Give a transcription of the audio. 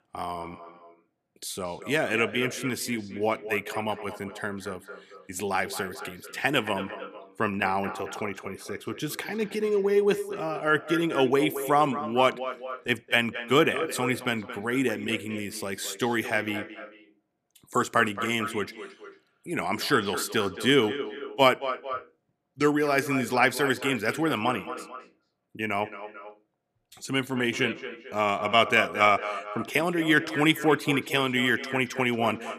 Um, so yeah, it'll be interesting to see what they come up with in terms of these live service games 10 of them from now until 2026, which is kind of getting away with uh, or getting away from what they've been good at. Sony's been great at making these like story heavy first party games, which you know, I'm sure they'll still do, but. They're realizing these live service games. That's where the money is, you know. Some information yep. uh, about that uh, from calendar year twenty fourteen to calendar year twenty twenty one,